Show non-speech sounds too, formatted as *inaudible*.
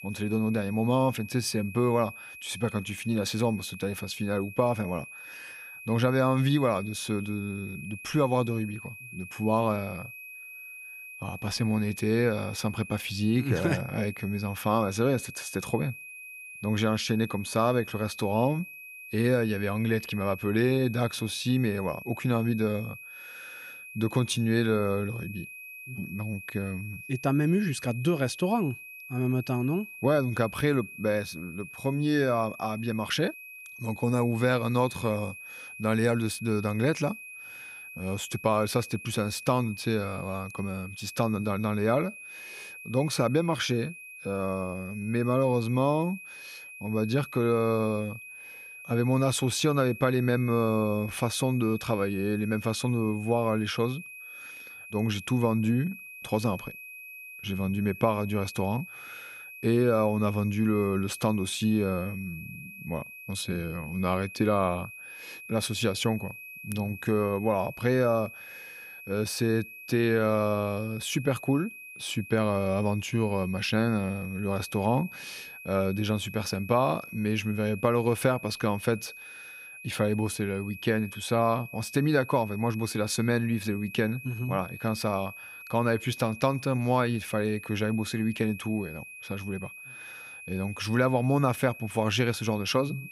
euh, te les donne au dernier moment. Enfin, tu sais, c'est un peu, voilà, tu ne sais pas quand tu finis la saison, parce que tu as les phases finales ou pas, enfin, voilà. Donc, j'avais envie voilà, de ne de, de, de plus avoir de rubis, quoi. De pouvoir euh, voilà, passer mon été euh, sans prépa physique, euh, *laughs* avec mes enfants. Ben, c'est vrai, c'était, c'était trop bien. Donc, j'ai enchaîné comme ça avec le restaurant. Et il euh, y avait Anglette qui m'avait appelé, Dax aussi, mais voilà, aucune envie de, de continuer le, le rugby. Euh... Et tu as même eu jusqu'à deux restaurants en même temps, non Ouais, donc après, le, ben, le premier a, a bien marché. Donc on a ouvert un autre euh, dans les halles de, de, d'Anglette. Là. Euh, c'était pas, ça, c'était plus un stand, tu sais, euh, voilà, comme un petit stand dans, dans les halles. Donc ça a bien marché. Euh, mais malheureusement, on va dire que. Euh, avec mon associé, on n'avait pas les mêmes euh, façons de travailler, les mêmes façons de voir les choses. Donc, j'ai tout vendu trois ans après. J'ai vendu mes parts du restaurant et euh, on a vendu le, le stand aussi. Euh, voilà, on, s'est, on a arrêté la, l'association. Quoi. Donc, euh, voilà, après, euh, euh, c'était euh, super cool super euh, aventure euh, machin euh, le restaurant euh, des gens super sympas mais je ne me verrais pas le refaire parce qu'en fait il fallait bosser le week-end et tout ça on s'était mis d'accord en fait moi je bossais la semaine lui il faisait le week-end mm-hmm. voilà et quand ça quand on avait plus cette entente, moi il fallait que j'aille bosser le week-end et tout et non ça je voulais pas et donc, je voulais avoir mon affaire pour pouvoir gérer ce genre de choses,